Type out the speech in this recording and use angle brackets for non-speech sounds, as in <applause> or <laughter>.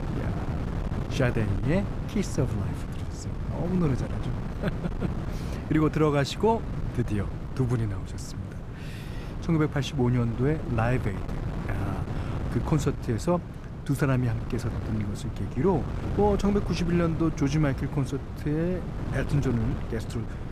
이야, 샤데이의 키스 오브 라이프 들으셨어요. 너무 노래 잘하죠? <laughs> 그리고 들어가시고, 드디어 두 분이 나오셨습니다. 1985년도에 라이브 에이드. 아, 그 콘서트에서 두 사람이 함께 섰던 것을 계기로 뭐 1991년도 조지 마이클 콘서트에 엘튼 존을 게스트로